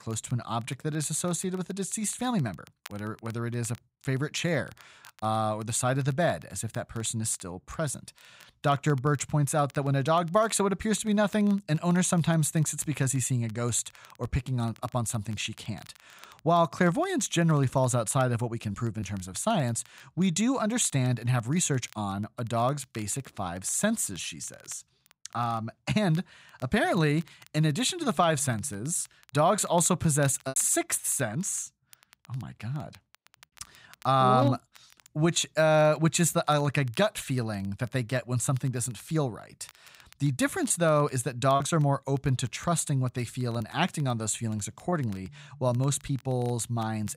close to an object that is associated with a deceased family member? Whether whether it is a favorite chair, uh, or the side of the bed, as if that person is still present. Dr. Birch points out that when a dog barks at what appears to be nothing, an owner sometimes thinks it's because he's seeing a ghost or picking on, up on something she can't. While clairvoyance generally falls outside of what we can prove in terms of science, we do understand and have research on a dog's basic five senses, she says. Um, and apparently, in addition to the five senses, dogs also possess a sixth sense. Oh my God. Um, which uh, which is the, uh, like a gut feeling that they get when something doesn't feel right. The difference though is that dogs are more open to trusting what they feel and acting on those feelings accordingly while most people's minds